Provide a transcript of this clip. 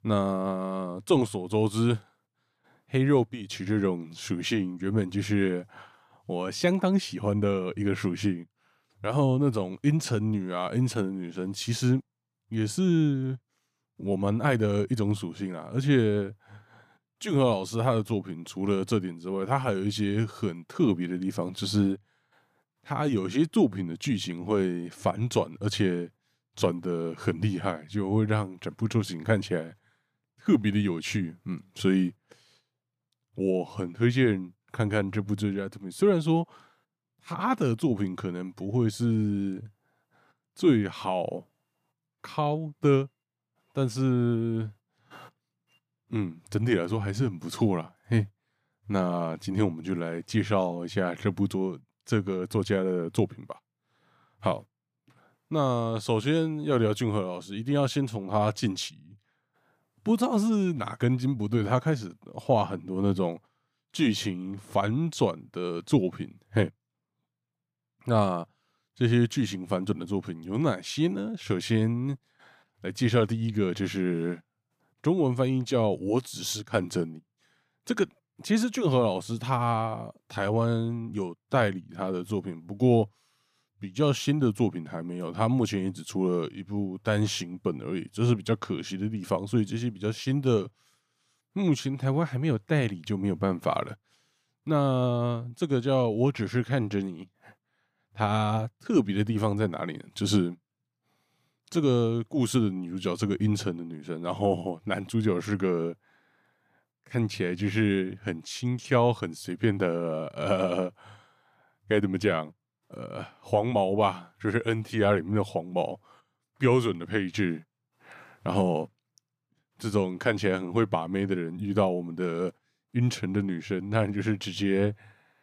那众所周知，黑肉 B 区这种属性原本就是我相当喜欢的一个属性。然后那种阴沉女啊，阴沉的女生其实也是我们爱的一种属性啊，而且。俊和老师他的作品除了这点之外，他还有一些很特别的地方，就是他有一些作品的剧情会反转，而且转的很厉害，就会让整部作品看起来特别的有趣。嗯，所以我很推荐看看这部最佳的作品。虽然说他的作品可能不会是最好考的，但是。嗯，整体来说还是很不错啦。嘿，那今天我们就来介绍一下这部作、这个作家的作品吧。好，那首先要聊俊河老师，一定要先从他近期不知道是哪根筋不对，他开始画很多那种剧情反转的作品。嘿，那这些剧情反转的作品有哪些呢？首先来介绍第一个就是。中文翻译叫“我只是看着你”，这个其实俊和老师他台湾有代理他的作品，不过比较新的作品还没有，他目前也只出了一部单行本而已，这是比较可惜的地方。所以这些比较新的，目前台湾还没有代理就没有办法了。那这个叫“我只是看着你”，他特别的地方在哪里呢？就是。这个故事的女主角，这个阴沉的女生，然后男主角是个看起来就是很轻佻、很随便的，呃，该怎么讲？呃，黄毛吧，就是 NTR 里面的黄毛，标准的配置。然后，这种看起来很会把妹的人遇到我们的阴沉的女生，那就是直接